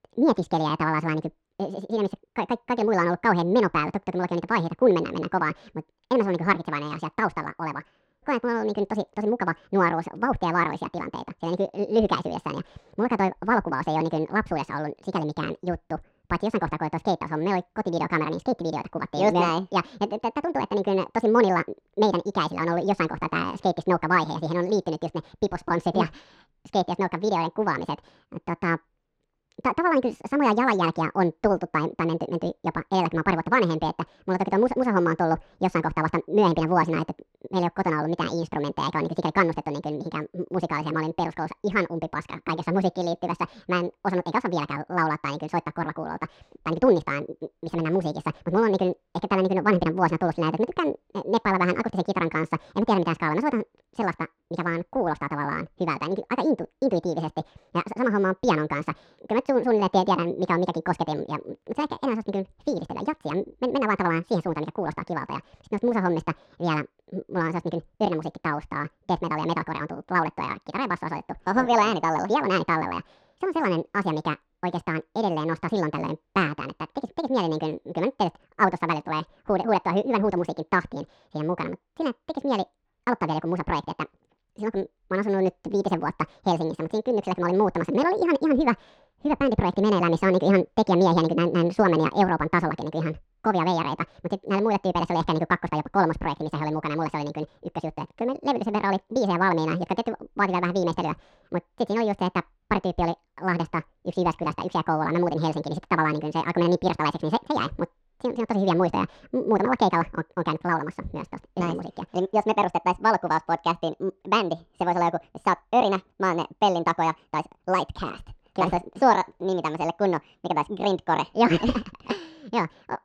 mietiskelijä ja tavallaan sellainen niin kuin, siinä missä ka, ka, kaikilla muilla on ollut kauhean menopäällä. Toki, toki mullakin on niitä vaiheita, kun mennään, mennään kovaan, mutta enemmän sellainen niin kuin harkitsevainen ja siellä taustalla oleva koen, että mulla on ollut niin kuin tosi, tosi, mukava nuoruus, vauhtia ja vaarallisia tilanteita niin kuin lyhykäisyydessään. Ja mulla toi valokuvaus ei ole niin kuin lapsuudessa ollut sikäli mikään juttu, paitsi jossain kohtaa, kun oli tuo skeittaushomma. Meillä oli kotivideokamera, niin skeittivideoita kuvattiin. Just näin. Ja, tuntuu, että tosi monilla meidän ikäisillä on ollut jossain kohtaa tämä skeetis vaihe ja siihen on liittynyt just ne pipo mm. ja skeetis videoiden kuvaamiset. Tota, ta- tavallaan niin kuin samoja jalanjälkiä on tultu tai, tai menty, menty jopa edellä, kun mä oon pari vuotta vanhempi. Että mulla toki tuo mus- musahomma on tullut jossain kohtaa vasta myöhempinä vuosina. että Meillä ei ole kotona ollut mitään instrumentteja, eikä ole niin kuin sikäli kannustettu niin kuin mihinkään musikaaliseen. Mä olin peruskoulussa ihan umpipaska kaikessa musiikkiin liittyvässä. Mä en osannut eikä osaa vieläkään laulaa tai niin kuin soittaa korvakuulolta tai niin kuin tunnistaa, missä mennään musiikissa. Mutta mulla on niin kuin ehkä tällä niin kuin vanhempina vuosina tullut näitä, että mä tykkään neppailla vähän akustisen kitaran kanssa. En mä tiedä mitään skaaloja. Mä soitan sellaista mikä vaan kuulostaa tavallaan hyvältä, niin kuin aika intu, intuitiivisesti. Ja s- sama homma on pianon kanssa. Kyllä mä nyt su- suunnilleen tie- tiedän, mikä on mikäkin kosketin, mutta se on ehkä enemmän sellaista niin kuin fiilistelyä, jatsia. M- mennään vaan tavallaan siihen suuntaan, mikä kuulostaa kivalta. Sitten noista musahommista vielä. M- mulla on sellaista niin yrinämusiikkitaustaa, death metallia ja metalcore on tullut laulettua, ja kitara ja basso on soitettu. Oho, on, vielä on äänitallella. Vielä on äänitallella, ja se on sellainen asia, mikä oikeastaan edelleen nostaa silloin tällöin päätään, että tekisi, tekisi mieli, niin kyllä, kyllä mä nyt tietysti autossa välillä tulee huudettua hy, hyvän huutomusiikin tahtiin siinä mukana, mutta sillä tekisi mieli aloittaa vielä joku musaprojekti, että silloin kun mä oon asunut nyt, viitisen vuotta Helsingissä, mutta siinä kynnyksellä, kun mä olin muuttamassa, niin meillä oli ihan, ihan hyvä, hyvä bändiprojekti meneillään, missä on niinku ihan tekijämiehiä niin näin, näin Suomen ja Euroopan tasollakin niinku ihan kovia veijareita, mutta sitten näille muille tyypeille se oli ehkä niin kakkosta jopa kolmosprojekti, missä he oli mukana, ja mulle se oli niin ykkösjuttu, kyllä meillä levyllisen verran oli biisejä valmiina, jotka tietty vaati vielä vähän viimeistelyä, mutta sitten siinä oli just se, että pari tyyppi oli Lahdesta, yksi Jyväskylästä, yksi jäi Kouvolaan, mä muutin Helsinkiin, niin sitten tavallaan niin kuin se alkoi mennä niin pirstalaiseksi, niin se, se jäi, mutta siinä, siinä, on tosi hyviä muistoja. M- muutamalla keikalla on, on, käynyt laulamassa myös tuosta nice. Yhden musiikkia. Eli jos me perustettaisiin valokuvauspodcastiin m- bändi, se voisi olla joku, missä sä oot örinä, mä oon pellin takoja, tai lightcast. Tässä olisi suora nimi tämmöiselle kunno, mikä taisi grindcore. Joo,